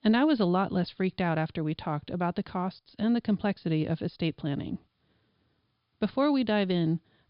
and I was a lot less freaked out after we talked about the costs and the complexity of estate planning. Before we dive in,